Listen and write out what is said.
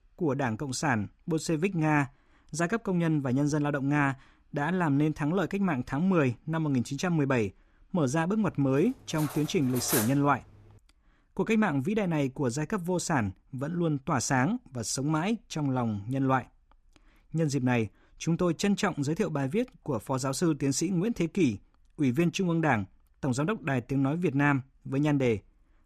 của Đảng Cộng sản Bolshevik Nga, giai cấp công nhân và nhân dân lao động Nga đã làm nên thắng lợi cách mạng tháng 10 năm 1917, mở ra bước ngoặt mới trong tiến trình lịch sử nhân loại. Cuộc cách mạng vĩ đại này của giai cấp vô sản vẫn luôn tỏa sáng và sống mãi trong lòng nhân loại. Nhân dịp này, chúng tôi trân trọng giới thiệu bài viết của Phó Giáo sư Tiến sĩ Nguyễn Thế Kỷ, Ủy viên Trung ương Đảng, Tổng Giám đốc Đài Tiếng Nói Việt Nam với nhan đề